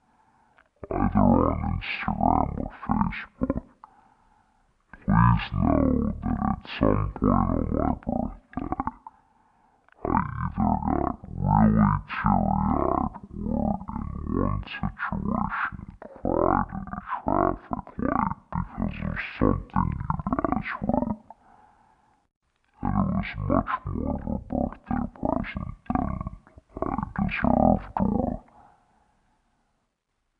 either on Instagram or Facebook, please know that at some point on my birthday, I either got really teary-eyed or, in one situation, cried at a traffic light because of something you guys wrote, and it was much more of a birthday present than I deserved or,